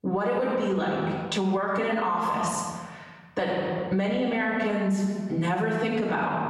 what it would be like to work in an office that many Americans never think about